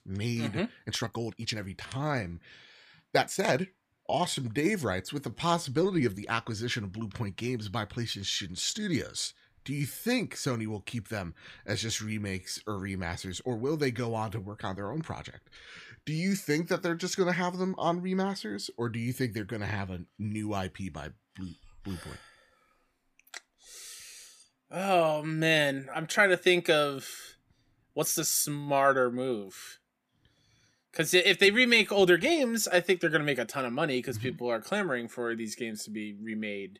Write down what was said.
made mm-hmm. and struck gold each and every time. That said. Awesome Dave writes, with the possibility of the acquisition of Blue Point games by PlayStation Studios. Do you think Sony will keep them as just remakes or remasters, or will they go on to work on their own project? Do you think that they're just going to have them on remasters, or do you think they're going to have a new IP by Blue, Blue Point? Oh, man. I'm trying to think of what's the smarter move? Because if they remake older games, I think they're going to make a ton of money because people are clamoring for these games to be remade.